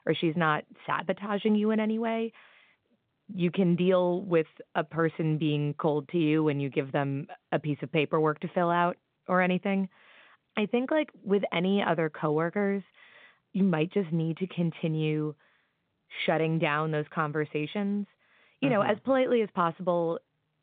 or she's not sabotaging you in any way, you can deal with a person being cold to you when you give them a piece of paperwork to fill out or anything. I think, like with any other coworkers, you might just need to continue shutting down those conversations, you uh-huh. know, as politely as possible,